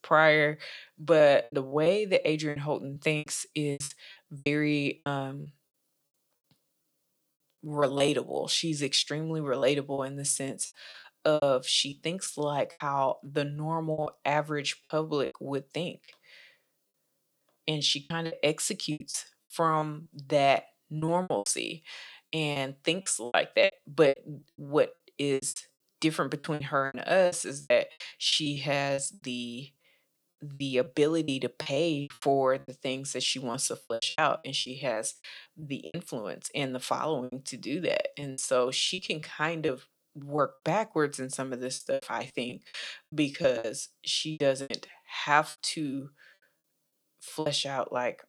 prior, but the way that Adrian Holton thinks is very, um, relatable she's extremely relatable in the sense of she thinks like how the normal average public would think and she kind of executes from that normalcy and thinks like that but what is different between her and us is that she has the the ability to pay for the things that she wants to flesh out and she has the influence and the following to do that. And so she can kind of work backwards in some of this stuff, I think, because she doesn't have to flesh out like